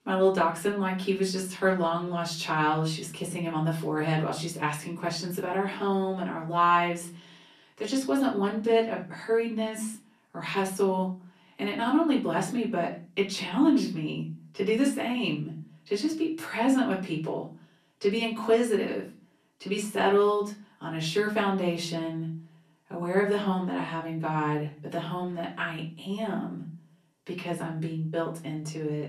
my little dachshund, like he was just her long lost child. She was kissing him on the forehead while she's asking questions about our home and our lives. There just wasn't one bit of hurriedness or hustle. And it not only blessed me, but it challenged me to do the same, to just be present with people, to be inquisitive, to be settled. On a sure foundation, aware of the home that I have in God, but the home that I am because I'm being built into